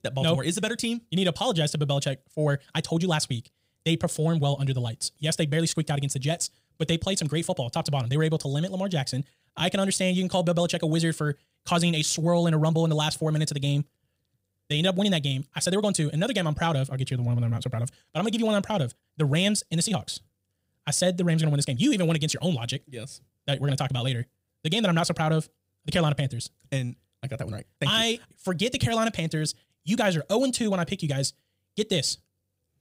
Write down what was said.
that Baltimore nope. is the better team. You need to apologize to Bill Belichick for, I told you last week, they perform well under the lights. Yes, they barely squeaked out against the Jets, but they played some great football top to bottom. They were able to limit Lamar Jackson. I can understand you can call Bill Belichick a wizard for causing a swirl and a rumble in the last four minutes of the game. They ended up winning that game. I said they were going to another game I'm proud of. I'll get you the one that I'm not so proud of, but I'm going to give you one I'm proud of the Rams and the Seahawks. I said the Rams are going to win this game. You even went against your own logic. Yes. That we're going to talk about later. The game that I'm not so proud of, the Carolina Panthers. And I got that one right. Thank I you. I forget the Carolina Panthers. You guys are 0 2 when I pick you guys. Get this.